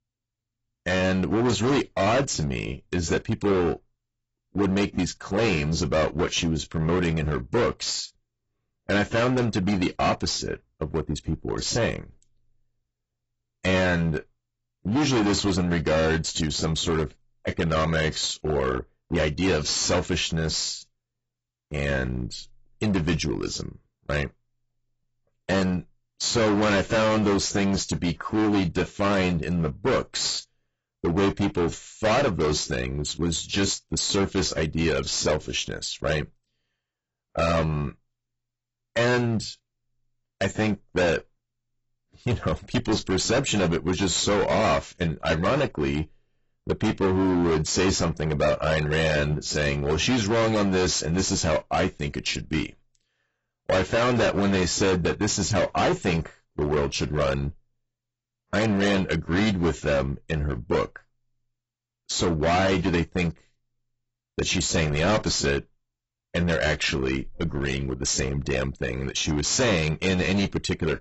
And what was really odd to me is that people would make these claims about what she was promoting in her books. And I found them to be the opposite of what these people were saying. And usually this was in regards to some sort of economics or the idea of selfishness and individualism, right? And so when i found those things to be clearly defined in the books the way people thought of those things was just the surface idea of selfishness right um and i think that you know people's perception of it was just so off and ironically the people who would say something about ayn rand saying well she's wrong on this and this is how i think it should be well, I found that when they said that this is how I think the world should run, Ayn Rand agreed with them in her book. So, why do they think that she's saying the opposite and they're actually agreeing with the same damn thing that she was saying in any particular